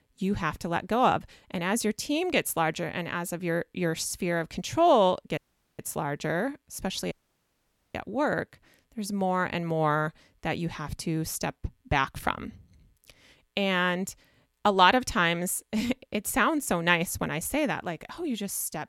you have to let go of and as your team gets larger and as of your, your sphere of control gets larger especially at work there's more and more that you have to step back from and a lot of times it sounds so nice when i say that like oh you just step